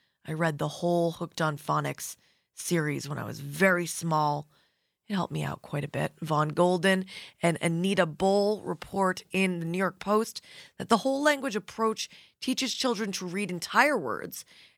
i read the whole hooked on phonics series when i was very small it helped me out quite a bit von golden and anita bull report in the new york post that the whole language approach teaches children to read entire words